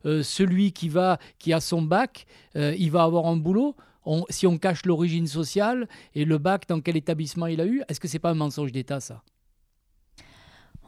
celui qui, va, qui a son bac, euh, il va avoir un boulot, on, si on cache l'origine sociale et le bac dans quel établissement il a eu. Est-ce que ce n'est pas un mensonge d'État, ça